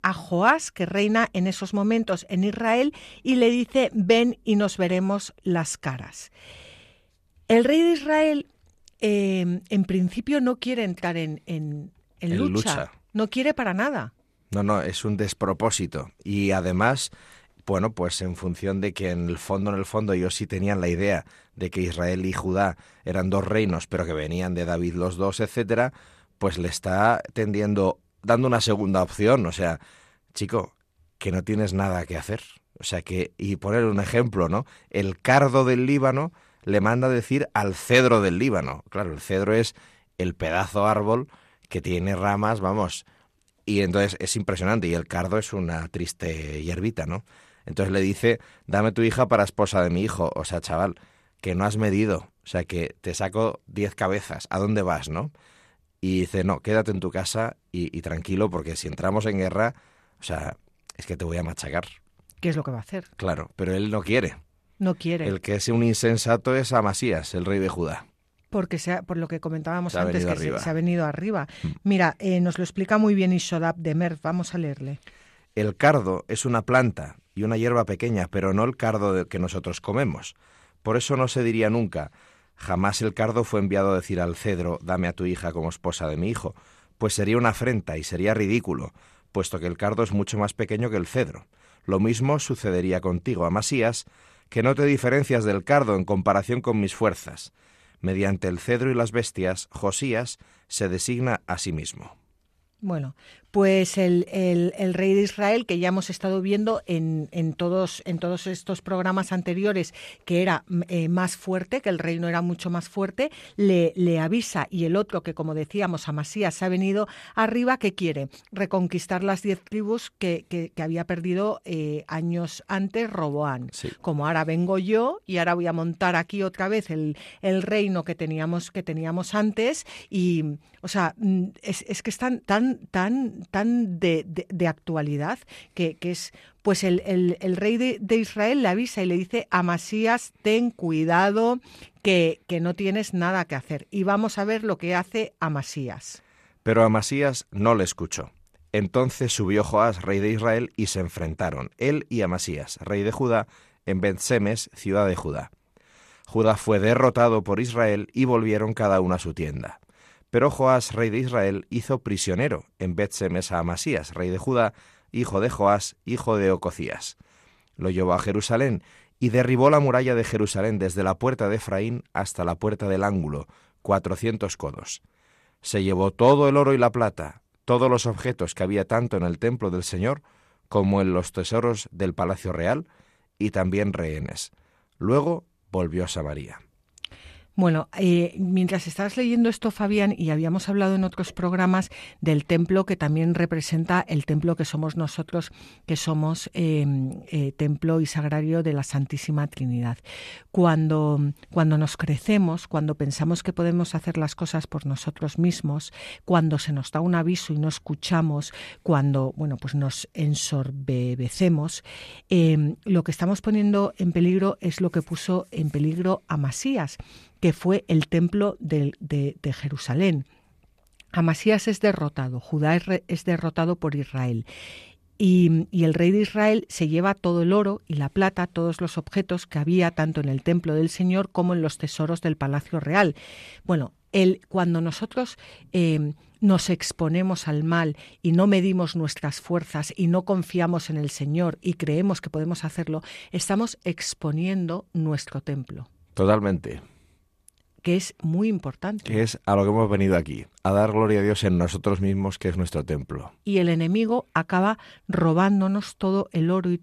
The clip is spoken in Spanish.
a Joás, que reina en esos momentos en Israel, y le dice: Ven y nos veremos las caras. El rey de Israel eh, en principio no quiere entrar en, en, en, en lucha. lucha. No quiere para nada. No, no, es un despropósito. Y además. Bueno, pues en función de que en el fondo, en el fondo, ellos sí tenían la idea de que Israel y Judá eran dos reinos, pero que venían de David los dos, etc., pues le está tendiendo, dando una segunda opción. O sea, chico, que no tienes nada que hacer. O sea, que, y poner un ejemplo, ¿no? El cardo del Líbano le manda a decir al cedro del Líbano. Claro, el cedro es el pedazo árbol que tiene ramas, vamos. Y entonces es impresionante, y el cardo es una triste hierbita, ¿no? Entonces le dice, dame tu hija para esposa de mi hijo. O sea, chaval, que no has medido. O sea, que te saco 10 cabezas. ¿A dónde vas, no? Y dice, no, quédate en tu casa y, y tranquilo, porque si entramos en guerra, o sea, es que te voy a machacar. ¿Qué es lo que va a hacer? Claro, pero él no quiere. No quiere. El que es un insensato es Amasías, el rey de Judá. Porque sea, por lo que comentábamos antes, que se, se ha venido arriba. Mm. Mira, eh, nos lo explica muy bien Ishodab de Merv. Vamos a leerle. El cardo es una planta. Y una hierba pequeña, pero no el cardo del que nosotros comemos. Por eso no se diría nunca: jamás el cardo fue enviado a decir al cedro, dame a tu hija como esposa de mi hijo, pues sería una afrenta y sería ridículo, puesto que el cardo es mucho más pequeño que el cedro. Lo mismo sucedería contigo, Amasías, que no te diferencias del cardo en comparación con mis fuerzas. Mediante el cedro y las bestias, Josías se designa a sí mismo. Bueno, pues el, el, el rey de Israel que ya hemos estado viendo en, en, todos, en todos estos programas anteriores que era eh, más fuerte, que el reino era mucho más fuerte, le, le avisa y el otro que como decíamos Amasías, ha venido arriba que quiere reconquistar las diez tribus que, que, que había perdido eh, años antes, Roboán, sí. como ahora vengo yo y ahora voy a montar aquí otra vez el, el reino que teníamos, que teníamos antes y o sea es, es que están tan, tan, tan Tan de, de, de actualidad que, que es pues el, el, el rey de, de Israel le avisa y le dice: Amasías ten cuidado que, que no tienes nada que hacer. Y vamos a ver lo que hace Amasías. Pero Amasías no le escuchó. Entonces subió Joás, rey de Israel, y se enfrentaron, él y Amasías, rey de Judá, en Benzemes, ciudad de Judá. Judá fue derrotado por Israel y volvieron cada uno a su tienda. Pero Joás, rey de Israel, hizo prisionero en Betsemes a Amasías, rey de Judá, hijo de Joás, hijo de Ococías. Lo llevó a Jerusalén y derribó la muralla de Jerusalén desde la puerta de Efraín hasta la puerta del Ángulo, cuatrocientos codos. Se llevó todo el oro y la plata, todos los objetos que había tanto en el templo del Señor como en los tesoros del palacio real y también rehenes. Luego volvió a Samaria bueno, eh, mientras estabas leyendo esto, Fabián, y habíamos hablado en otros programas del templo que también representa el templo que somos nosotros, que somos eh, eh, templo y sagrario de la Santísima Trinidad. Cuando, cuando nos crecemos, cuando pensamos que podemos hacer las cosas por nosotros mismos, cuando se nos da un aviso y no escuchamos, cuando bueno, pues nos ensorbecemos, eh, lo que estamos poniendo en peligro es lo que puso en peligro a Masías que fue el templo de, de, de Jerusalén. Amasías es derrotado, Judá es, re, es derrotado por Israel. Y, y el rey de Israel se lleva todo el oro y la plata, todos los objetos que había tanto en el templo del Señor como en los tesoros del Palacio Real. Bueno, el, cuando nosotros eh, nos exponemos al mal y no medimos nuestras fuerzas y no confiamos en el Señor y creemos que podemos hacerlo, estamos exponiendo nuestro templo. Totalmente que es muy importante. Que es a lo que hemos venido aquí, a dar gloria a Dios en nosotros mismos que es nuestro templo. Y el enemigo acaba robándonos todo el oro y